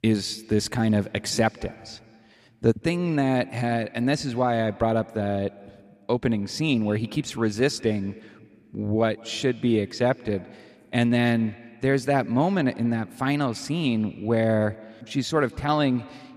Is this kind of acceptance? The thing that had, and this is why I brought up that opening scene where he keeps resisting what should be accepted. And then there's that moment in that final scene where she's sort of telling